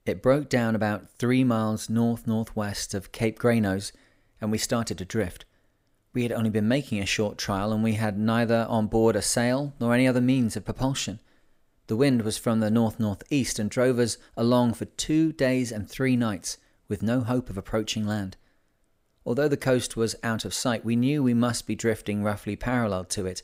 it broke down about three miles north northwest of cape granos and we started to drift we had only been making a short trial and we had neither on board a sail nor any other means of propulsion the wind was from the north northeast and drove us along for two days and three nights with no hope of approaching land. Although the coast was out of sight, we knew we must be drifting roughly parallel to it,